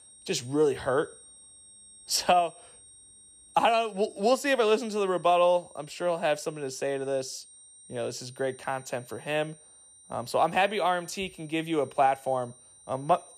just really hurt so I don't, we'll, we'll see if i listen to the rebuttal i'm sure i will have something to say to this you know this is great content for him um, So, I'm happy RMT can give you a platform. Um, my,